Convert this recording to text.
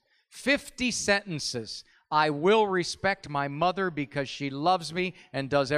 50 sentences. I will respect my mother because she loves me and does